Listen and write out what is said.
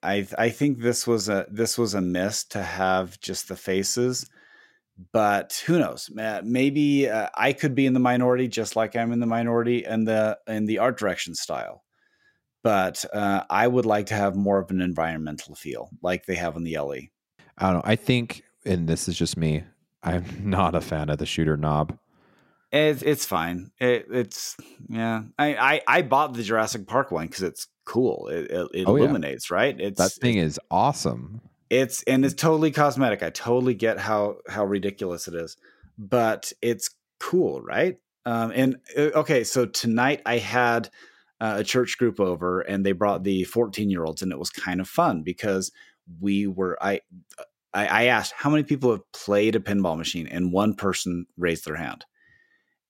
I i i think this was a this was a miss to have just the faces but who knows? Maybe uh, I could be in the minority, just like I'm in the minority and the in the art direction style. But uh, I would like to have more of an environmental feel, like they have in the LE. I don't know. I think, and this is just me. I'm not a fan of the shooter knob. It's it's fine. It, it's yeah. I, I I bought the Jurassic Park one because it's cool. It, it, it oh, illuminates yeah. right. It's that thing it's, is awesome it's and it's totally cosmetic i totally get how how ridiculous it is but it's cool right um and uh, okay so tonight i had uh, a church group over and they brought the 14 year olds and it was kind of fun because we were I, I i asked how many people have played a pinball machine and one person raised their hand